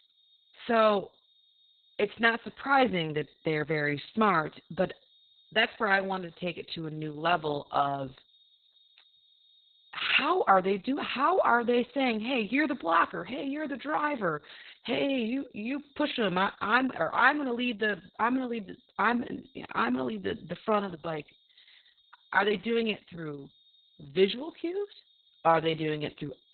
So it's not surprising that they're very smart. But that's where I wanted to take it to a new level of. How are they do? How are they saying? Hey, you're the blocker. Hey, you're the driver. Hey, you you push them. I, I'm or I'm going to lead the. I'm going to lead the. I'm I'm going to lead the, the front of the bike. Are they doing it through visual cues? Are they doing it through